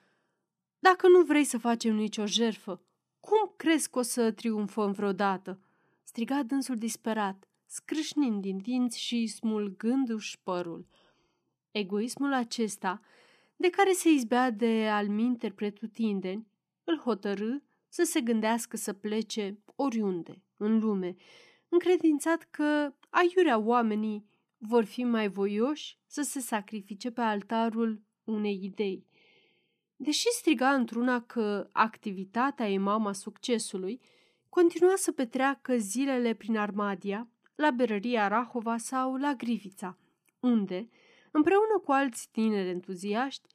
Dacă nu vrei să facem nicio jerfă, cum crezi că o să triumfăm vreodată? Striga dânsul disperat, scrâșnind din dinți și smulgându-și părul. Egoismul acesta, de care se izbea de al minter pretutindeni, îl hotărâ să se gândească să plece oriunde în lume, încredințat că aiurea oamenii vor fi mai voioși să se sacrifice pe altarul unei idei. Deși striga într-una că activitatea e mama succesului, continua să petreacă zilele prin Armadia, la Berăria Rahova sau la Grivița, unde, împreună cu alți tineri entuziaști,